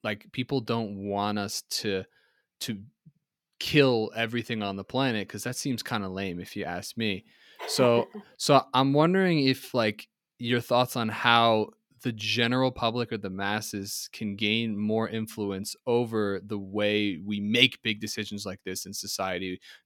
like people don't want us to to kill everything on the planet because that seems kind of lame if you ask me so so i'm wondering if like your thoughts on how the general public or the masses can gain more influence over the way we make big decisions like this in society